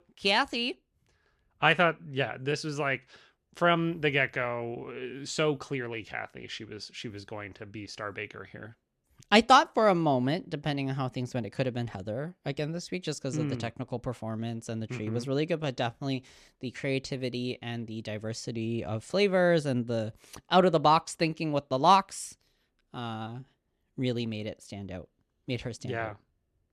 Kathy. I thought, yeah, this was like from the get go. So clearly, Kathy, she was she was going to be Star Baker here. I thought for a moment, depending on how things went, it could have been Heather again this week just because of mm. the technical performance and the tree mm-hmm. was really good. But definitely the creativity and the diversity of flavors and the out of the box thinking with the locks uh, really made it stand out, made her stand yeah, out. Yeah,